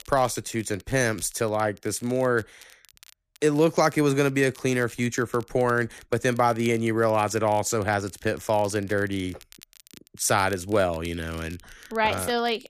prostitutes and pimps to like this more it looked like it was going to be a cleaner future for porn but then by the end you realize it also has its pitfalls and dirty side as well you know and right uh, so like